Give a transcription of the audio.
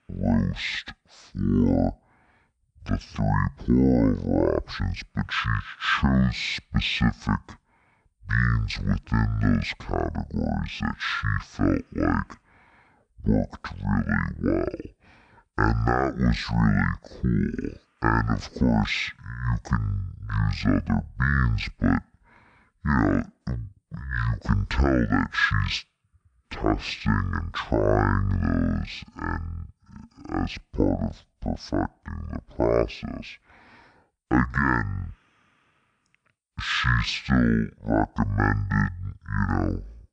roast for the three pour-over options but she chose specific beans within those categories that she felt like worked really well and that was really cool and of course you can use other beans but you know you can tell that she's testing and trying those and as part of perfecting the process again she still recommended you know